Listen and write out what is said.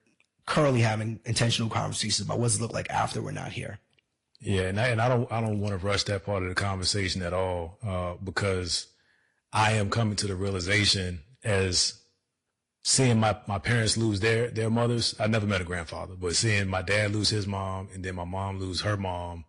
currently having intentional conversations about. What it look like after we're not here? Yeah, and I, and I don't I don't want to rush that part of the conversation at all uh, because. I am coming to the realization as seeing my, my parents lose their, their mothers. I never met a grandfather, but seeing my dad lose his mom and then my mom lose her mom